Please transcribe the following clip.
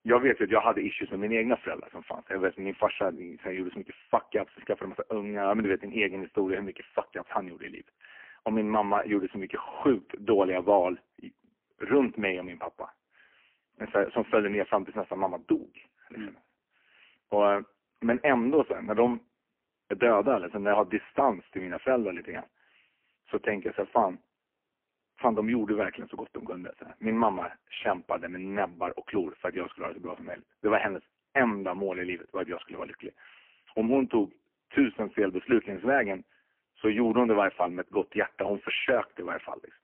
jag vet ju att jag hade issues med mina egna föräldrar som fanns. Jag vet Min farsa så här, gjorde så mycket fuck-ups, skaffade en massa unga. Ja, men Du vet din egen historia, hur mycket fuckups han gjorde i livet. Och Min mamma gjorde så mycket sjukt dåliga val i, runt mig och min pappa. Så här, som följde med fram tills nästan mamma dog. Liksom. Mm. Och, men ändå, så här, när de är döda, eller liksom, när jag har distans till mina föräldrar lite grann, så tänker jag så här, fan. Fan, de gjorde verkligen så gott de kunde. Så min mamma kämpade med näbbar och klor för att jag skulle vara så bra som möjligt. Det var hennes enda mål i livet, var att jag skulle vara lycklig. Om hon tog tusen fel beslutningsvägen så gjorde hon det i varje fall med ett gott hjärta. Hon försökte i varje fall.